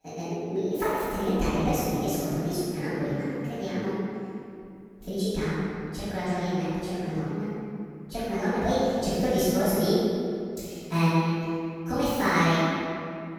uh, uh, uh, fa, fate diventare le persone che vi ascoltano dei sonnambuli. Ah no, crediamo... Felicità, cerco la gioia in me, poi cerco una donna. Cerco una donna e poi c'è tutto il discorso di um, come fare,